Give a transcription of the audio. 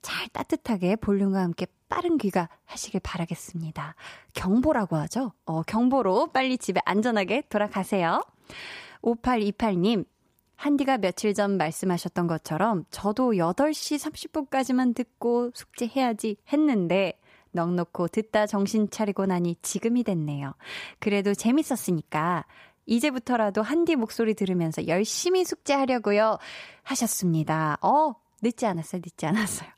잘 따뜻하게 볼륨과 함께 빠른 귀가하시길 바라겠습니다. 경보라고 하죠? 어, 경보로 빨리 집에 안전하게 돌아가세요. 5828님, 한디가 며칠 전 말씀하셨던 것처럼 저도 8시 30분까지만 듣고 숙제해야지 했는데 넉넉히 듣다 정신 차리고 나니 지금이 됐네요. 그래도 재밌었으니까 이제부터라도 한디 목소리 들으면서 열심히 숙제하려고요. 하셨습니다. 어, 늦지 않았어요. 늦지 않았어요.